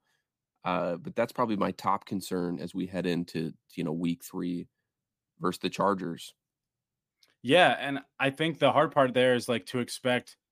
uh, but that's probably my top concern as we head into you know week three versus the chargers yeah and i think the hard part there is like to expect